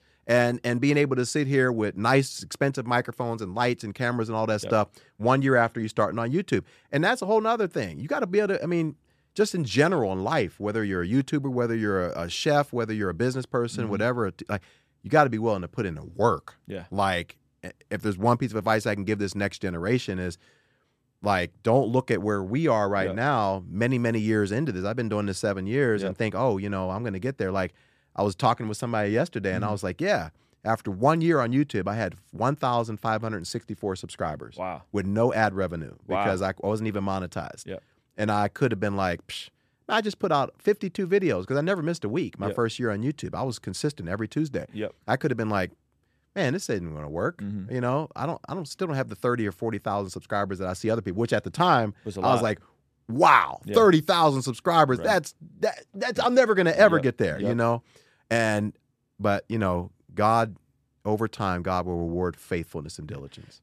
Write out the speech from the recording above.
and and being able to sit here with nice expensive microphones and lights and cameras and all that yep. stuff one year after you are starting on youtube and that's a whole nother thing you got to be able to i mean just in general in life whether you're a youtuber whether you're a, a chef whether you're a business person mm-hmm. whatever like you got to be willing to put in the work yeah like if there's one piece of advice i can give this next generation is like don't look at where we are right yeah. now many many years into this i've been doing this 7 years yeah. and think oh you know i'm going to get there like i was talking with somebody yesterday mm-hmm. and i was like yeah after 1 year on youtube i had 1564 subscribers wow. with no ad revenue because wow. i wasn't even monetized yeah. and i could have been like Psh, i just put out 52 videos cuz i never missed a week my yeah. first year on youtube i was consistent every tuesday yep. i could have been like Man, this isn't going to work, you know. I don't. I don't. Still don't have the thirty or forty thousand subscribers that I see other people. Which at the time I was like, "Wow, thirty thousand subscribers. That's that. That's I'm never going to ever get there, you know." And but you know, God, over time, God will reward faithfulness and diligence.